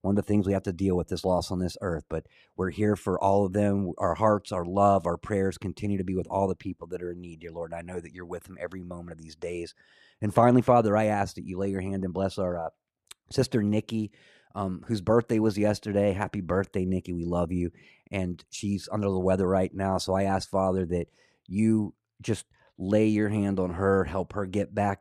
one of the things we have to deal with is loss on this earth. But we're here for all of them. Our hearts, our love, our prayers continue to be with all the people that are in need, dear Lord. And I know that you're with them every moment of these days. And finally, Father, I ask that you lay your hand and bless our uh Sister Nikki, um, whose birthday was yesterday. Happy birthday, Nikki. We love you. And she's under the weather right now. So I ask, Father, that you just lay your hand on her, help her get